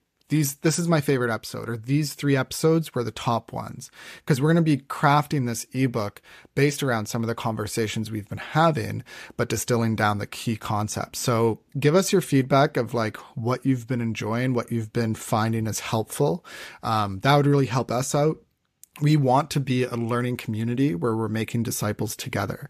this is my favorite episode, or these three episodes were the top ones, because we're going to be crafting this ebook based around some of the conversations we've been having, but distilling down the key concepts. So give us your feedback of like what you've been enjoying, what you've been finding is helpful. Um, that would really help us out we want to be a learning community where we're making disciples together